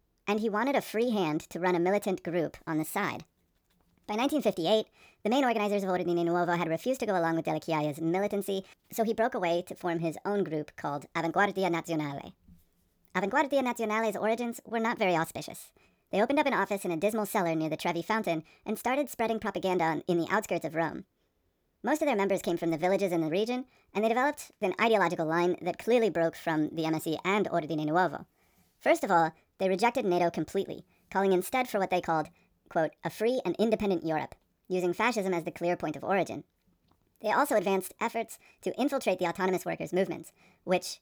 And he wanted a free hand to run a militant group on the side. By 1958, the main organizers of Ordine Nuovo had refused to go along with della Chiaia's militancy. So he broke away to form his own group called Avanguardia Nazionale. Avanguardia Nazionale's origins were not very auspicious. They opened up an office in a dismal cellar near the Trevi fountain and started spreading propaganda in the outskirts of Rome. Most of their members came from the villages in the region, and they developed an ideological line that clearly broke from the MSE and Ordine Nuovo. First of all, they rejected NATO completely, calling instead for what they called, quote, a free and independent Europe, using fascism as the clear point of origin. They also advanced efforts to infiltrate the autonomous workers' movements, which